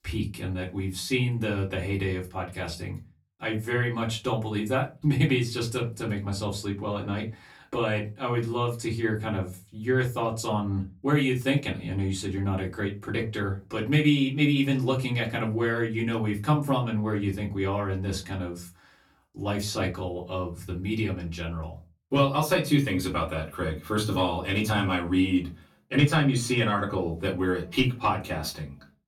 peak and that we've seen the, the heyday of podcasting. I very much don't believe that. Maybe it's just to, to make myself sleep well at night, but I would love to hear kind of your thoughts on where you think. And I know you said you're not a great predictor, but maybe maybe even looking at kind of where you know we've come from and where you think we are in this kind of life cycle of the medium in general. Well, I'll say two things about that, Craig. First of all, anytime I read, anytime you see an article that we're at Peak Podcasting,